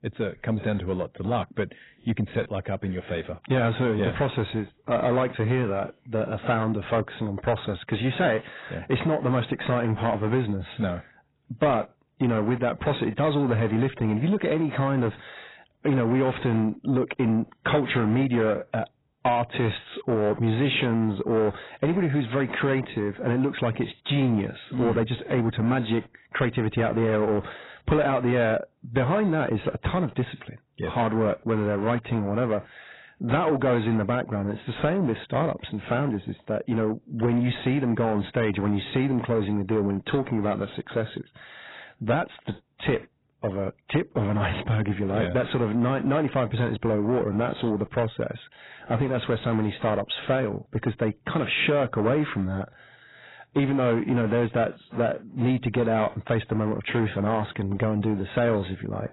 it's a it comes down to a lot to luck but you can set luck up in your favor yeah absolutely yeah. the process is I, I like to hear that that a founder focusing on process because you say yeah. it's not the most exciting part of a business no but you know with that process it does all the heavy lifting and if you look at any kind of you know we often look in culture and media at artists or musicians or anybody who's very creative and it looks like it's genius mm. or they're just able to magic creativity out of the air or pull it out of the air behind that is a ton of discipline, yes. hard work, whether they're writing or whatever, that all goes in the background. And it's the same with startups and founders is that, you know, when you see them go on stage, when you see them closing the deal, when talking about their successes, that's the tip of a tip of an iceberg if you like yeah. that sort of ni- 95% is below water and that's all the process i think that's where so many startups fail because they kind of shirk away from that even though you know there is that that need to get out and face the moment of truth and ask and go and do the sales if you